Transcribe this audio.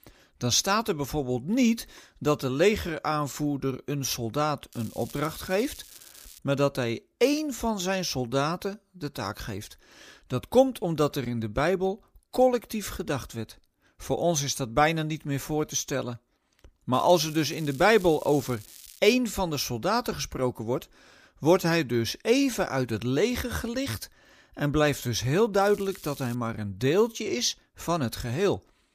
Dan staat er bijvoorbeeld niet dat de legeraanvoerder een soldaat een opdracht geeft. Maar dat hij één van zijn soldaten de taak geeft. Dat komt omdat er in de Bijbel collectief gedacht werd. Voor ons is dat bijna niet meer voor te stellen. Maar als er dus in de Bijbel over één van de soldaten gesproken wordt. wordt hij dus even uit het leger gelicht. en blijft dus heel duidelijk dat hij maar een deeltje is van het geheel.